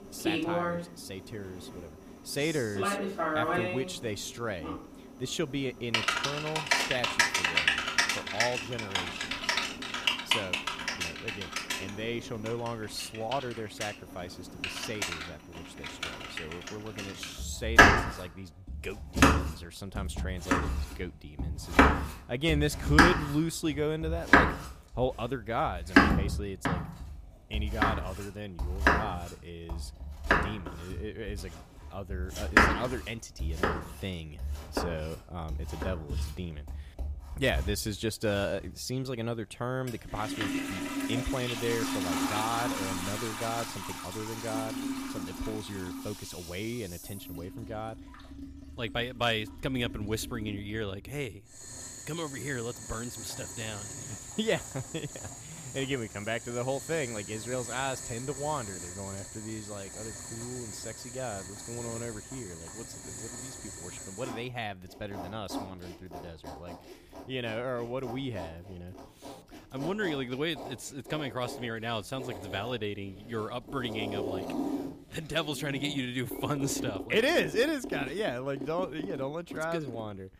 Satires, satyrs, whatever. Satyrs, after which they stray. This shall be an eternal statute for them for all generations. So, you know, again, and they shall no longer slaughter their sacrifices to the satyrs after which they stray. So, if we're looking at satyrs as like these goat demons, or sometimes translated as goat demons. And again, this could loosely go into that, like whole other gods. I mean, basically, it's like any god other than your god is a demon it is a other is an other entity another thing so um it's a devil it's a demon yeah this is just a it seems like another term that could possibly be implanted there for like god or another god something other than god something that pulls your focus away and attention away from god like by by coming up and whispering in your ear like hey Come over here. Let's burn some stuff down. yeah, yeah, and again, we come back to the whole thing. Like Israel's eyes tend to wander. They're going after these like other cool and sexy guys. What's going on over here? Like, what's what are these people worshiping? What do they have that's better than us wandering through the desert? Like, you know, or what do we have? You know, I'm wondering. Like the way it's it's coming across to me right now, it sounds like it's validating your upbringing of like the devil's trying to get you to do fun stuff. Like, it is. It is kind of yeah. Like don't yeah don't let your eyes good. wander